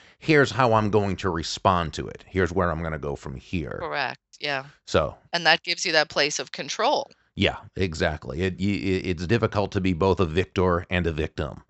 here's how I'm going to respond to it. Here's where I'm going to go from here. Correct. Yeah. So, and that gives you that place of control yeah exactly it, you, it's difficult to be both a victor and a victim